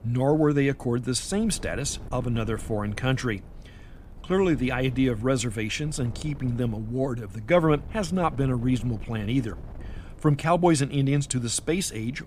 nor were they accorded the same status of another foreign country. Clearly, the idea of reservations and keeping them a ward of the government has not been a reasonable plan either. From Cowboys and Indians to the Space Age,